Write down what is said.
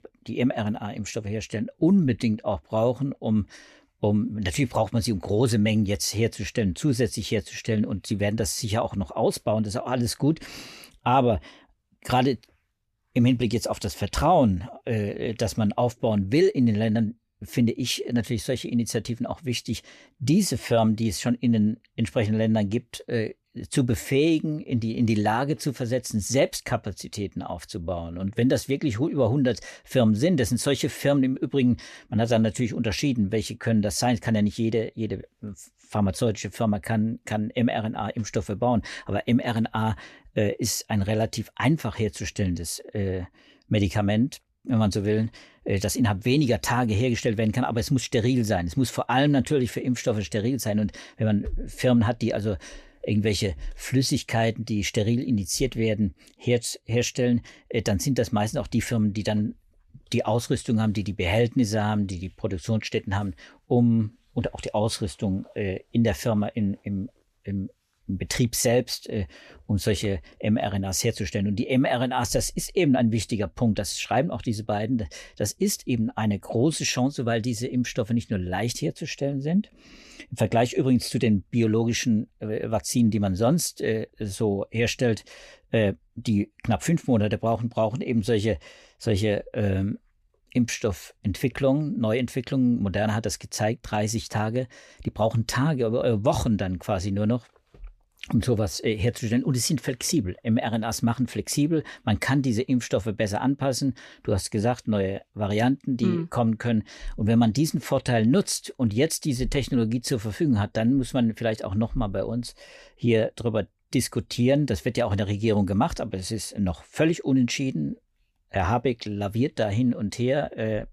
die mRNA-Impfstoffe herstellen, unbedingt auch brauchen, um, um natürlich braucht man sie, um große Mengen jetzt herzustellen, zusätzlich herzustellen und sie werden das sicher auch noch ausbauen, das ist auch alles gut, aber gerade im Hinblick jetzt auf das Vertrauen, äh, das man aufbauen will in den Ländern, finde ich natürlich solche Initiativen auch wichtig, diese Firmen, die es schon in den entsprechenden Ländern gibt, äh, zu befähigen, in die, in die Lage zu versetzen, Selbstkapazitäten aufzubauen. Und wenn das wirklich über 100 Firmen sind, das sind solche Firmen im Übrigen. Man hat dann natürlich unterschieden, welche können das sein? kann ja nicht jede, jede pharmazeutische Firma kann, kann mRNA-Impfstoffe bauen. Aber mRNA äh, ist ein relativ einfach herzustellendes äh, Medikament. Wenn man so will, dass innerhalb weniger Tage hergestellt werden kann. Aber es muss steril sein. Es muss vor allem natürlich für Impfstoffe steril sein. Und wenn man Firmen hat, die also irgendwelche Flüssigkeiten, die steril indiziert werden, her- herstellen, dann sind das meistens auch die Firmen, die dann die Ausrüstung haben, die die Behältnisse haben, die die Produktionsstätten haben, um und auch die Ausrüstung in der Firma im, in, im, in, in, im Betrieb selbst, äh, um solche mRNAs herzustellen. Und die mRNAs, das ist eben ein wichtiger Punkt, das schreiben auch diese beiden. Das ist eben eine große Chance, weil diese Impfstoffe nicht nur leicht herzustellen sind. Im Vergleich übrigens zu den biologischen äh, Vakzinen, die man sonst äh, so herstellt, äh, die knapp fünf Monate brauchen, brauchen eben solche, solche äh, Impfstoffentwicklungen, Neuentwicklungen. Moderne hat das gezeigt: 30 Tage. Die brauchen Tage oder äh, Wochen dann quasi nur noch. Und um sowas äh, herzustellen. Und es sind flexibel. mRNAs machen flexibel. Man kann diese Impfstoffe besser anpassen. Du hast gesagt, neue Varianten, die mm. kommen können. Und wenn man diesen Vorteil nutzt und jetzt diese Technologie zur Verfügung hat, dann muss man vielleicht auch nochmal bei uns hier drüber diskutieren. Das wird ja auch in der Regierung gemacht, aber es ist noch völlig unentschieden. Herr Habeck laviert da hin und her. Äh,